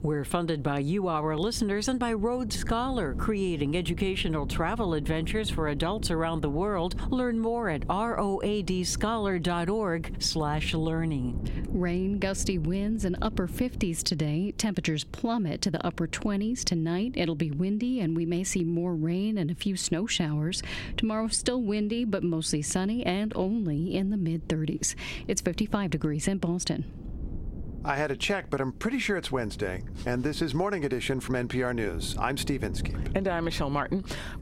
We're funded by you our listeners and by Road Scholar, creating educational travel adventures for adults around the world. Learn more at roadscholar.org/learning. Rain gusty winds and upper fifties today. Temperatures plummet to the upper twenties tonight. It'll be windy and we may see more rain and a few snow showers tomorrow. Still windy but mostly sunny and only in the mid thirties. It's fifty five degrees in Boston. I had a check, but I'm pretty sure it's Wednesday. And this is Morning Edition from NPR News. I'm Steve Inskeep, and I'm Michelle Martin.